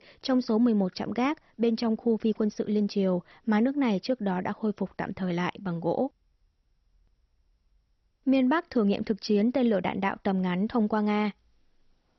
trong số 11 trạm gác bên trong khu phi quân sự Liên Triều mà nước này trước đó đã khôi phục tạm thời lại bằng gỗ. Miền Bắc thử nghiệm thực chiến tên lửa đạn đạo tầm ngắn thông qua Nga